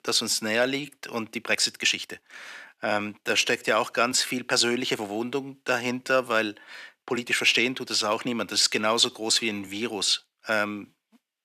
das uns näher liegt, und die Brexit-Geschichte. Da steckt ja auch ganz viel persönliche Verwundung dahinter, weil politisch verstehen tut das auch niemand. Das ist genauso groß wie ein Virus,